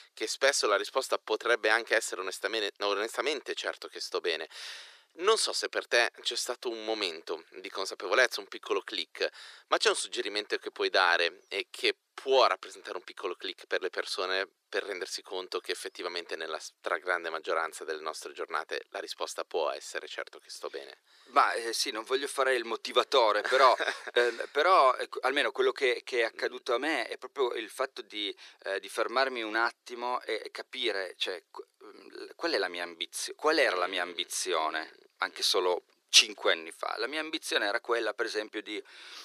che spesso la risposta potrebbe anche essere onestamente certo che sto bene. Non so se per te c'è stato un momento di consapevolezza, un piccolo click, ma c'è un suggerimento che puoi dare e che può rappresentare un piccolo click per le persone per rendersi conto che effettivamente nella stragrande maggioranza delle nostre giornate la risposta può essere: certo che sto bene? Ma eh, sì, non voglio fare il motivatore. Però, eh, però eh, almeno quello che, che è accaduto a me è proprio il fatto di, eh, di fermarmi un attimo e capire cioè, qu- qual è la mia ambizione, qual era la mia ambizione, anche solo cinque anni fa. La mia ambizione era quella, per esempio, di.